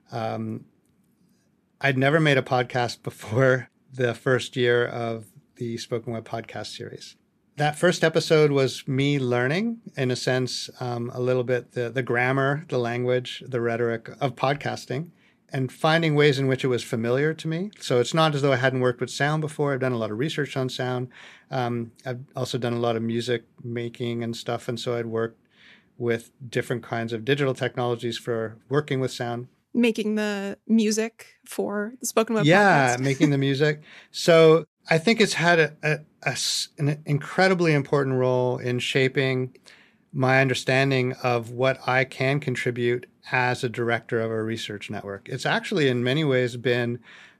Um, I'd never made a podcast before the first year of the Spoken Web podcast series. That first episode was me learning, in a sense, um, a little bit the, the grammar, the language, the rhetoric of podcasting and finding ways in which it was familiar to me so it's not as though i hadn't worked with sound before i've done a lot of research on sound um, i've also done a lot of music making and stuff and so i'd worked with different kinds of digital technologies for working with sound making the music for the spoken word yeah making the music so i think it's had a, a, a, an incredibly important role in shaping my understanding of what i can contribute as a director of a research network, it's actually in many ways been